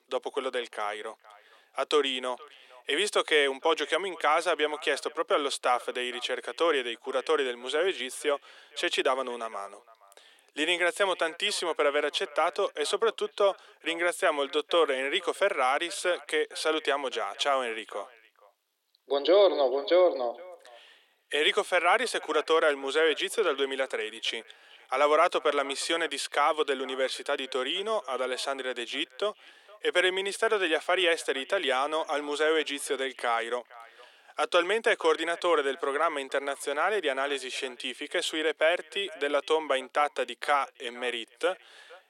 dopo quello del Cairo, a Torino. E visto che un po' giochiamo in casa, abbiamo chiesto proprio allo staff dei ricercatori e dei curatori del Museo Egizio se ci davano una mano. Li ringraziamo tantissimo per aver accettato e soprattutto ringraziamo il dottor Enrico Ferraris che salutiamo già. Ciao Enrico. Buongiorno, buongiorno. Enrico Ferraris è curatore al Museo Egizio dal 2013. Ha lavorato per la missione di scavo dell'Università di Torino ad Alessandria d'Egitto e per il Ministero degli Affari Esteri italiano al Museo Egizio del Cairo. Attualmente è coordinatore del Programma internazionale di analisi scientifiche sui reperti della tomba intatta di Ka e Merit